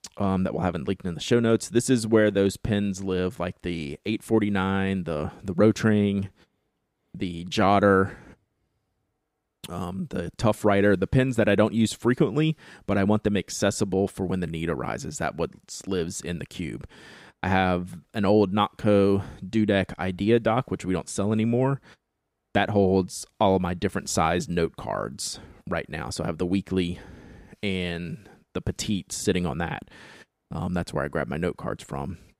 um, that we'll have in, linked in the show notes this is where those pins live like the 849 the the rotring the jotter um, the tough rider the pins that i don't use frequently but i want them accessible for when the need arises that what lives in the cube i have an old notco dudek idea dock which we don't sell anymore that holds all of my different sized note cards right now. So I have the weekly, and the petite sitting on that. Um, that's where I grab my note cards from.